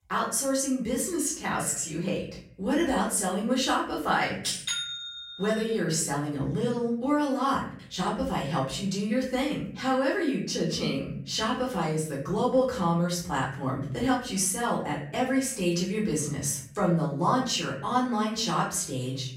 Outsourcing business tasks you hate. What about selling with Shopify? Whether you're selling a little or a lot, Shopify helps you do your thing. However you ching, Shopify is the global commerce platform that helps you sell at every stage of your business. From the launch your online shop stage